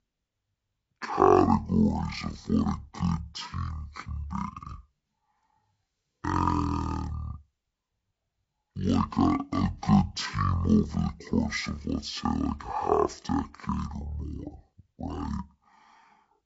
categories of what a good team can be and like a, a good team over the course of let's say like a half decade or more right